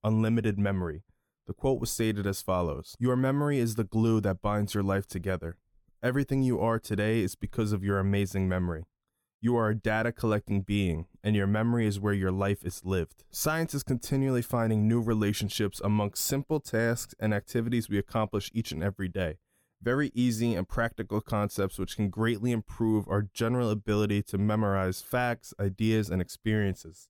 unlimited memory the quote was stated as follows your memory is the glue that binds your life together everything you are today is because of your amazing memory you are a data collecting being and your memory is where your life is lived science is continually finding new relationships amongst simple tasks and activities we accomplish each and every day very easy and practical concepts which can greatly improve our general ability to memorize facts, ideas, and experiences.